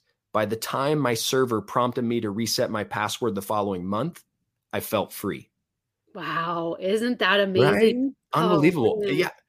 by the time my server prompted me to reset my password the following month i felt free wow isn't that amazing right? unbelievable oh, yeah.